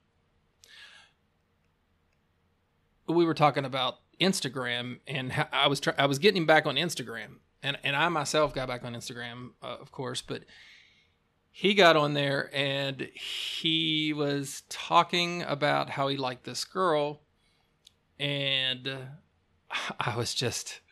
um, we were talking about instagram and how i was trying i was getting him back on instagram and and i myself got back on instagram uh, of course but he got on there and he was talking about how he liked this girl and uh, I was just